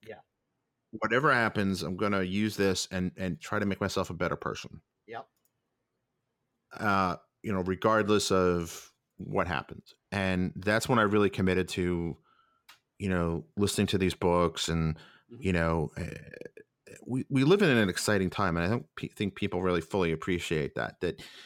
yeah. Whatever happens, I'm gonna use this and, and try to make myself a better person. Yep. Uh, you know, regardless of what happens, and that's when I really committed to, you know, listening to these books. And mm-hmm. you know, we, we live in an exciting time, and I don't p- think people really fully appreciate that. That